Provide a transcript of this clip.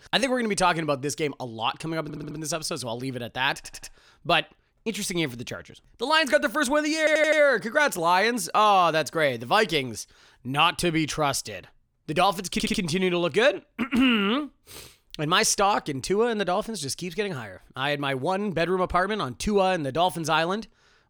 we're going to be talking about this game a lot coming up in this episode, so I'll leave it at that, but interesting game for the Chargers. The Lions got their first win of the year. Congrats, Lions. Oh, that's great. The Vikings, not to be trusted. The Dolphins continue to look good. and my stock in Tua and the Dolphins just keeps getting higher. I had my one bedroom apartment on Tua and the Dolphins Island,